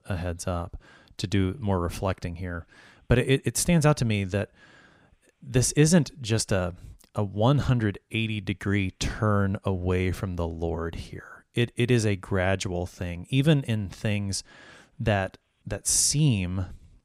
a heads up to do more reflecting here but it, it stands out to me that this isn't just a, a 180 degree turn away from the lord here it, it is a gradual thing even in things that that seem